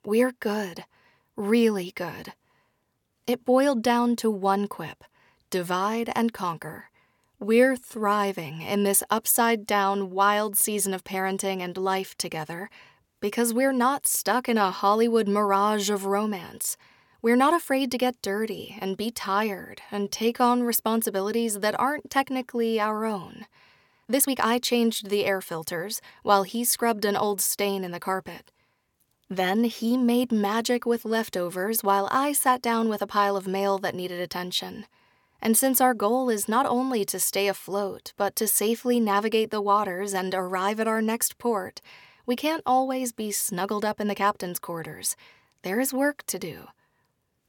we're good. Really good. It boiled down to one quip divide and conquer. We're thriving in this upside down, wild season of parenting and life together because we're not stuck in a Hollywood mirage of romance. We're not afraid to get dirty and be tired and take on responsibilities that aren't technically our own. This week I changed the air filters while he scrubbed an old stain in the carpet. Then he made magic with leftovers while I sat down with a pile of mail that needed attention. And since our goal is not only to stay afloat, but to safely navigate the waters and arrive at our next port, we can't always be snuggled up in the captain's quarters. There is work to do.